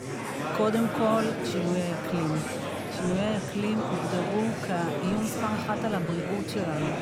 קודם כל, שינויי אקלים. שינויי אקלים הוגדרו כאיום מספר אחת על הבריאות שלנו.